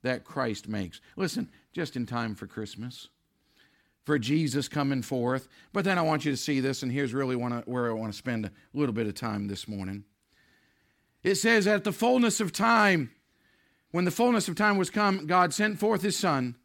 that Christ makes. Listen, just in time for Christmas. For Jesus coming forth. But then I want you to see this, and here's really where I want to spend a little bit of time this morning. It says, At the fullness of time, when the fullness of time was come, God sent forth His Son,